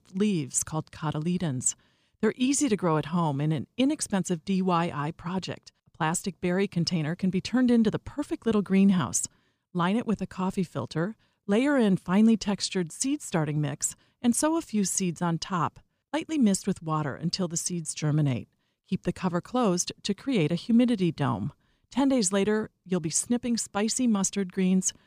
leaves called cotyledons. They're easy to grow at home in an inexpensive DYI project. A plastic berry container can be turned into the perfect little greenhouse. Line it with a coffee filter, layer in finely textured seed starting mix, and sow a few seeds on top, lightly mist with water until the seeds germinate. Keep the cover closed to create a humidity dome. 10 days later, you'll be snipping spicy mustard greens,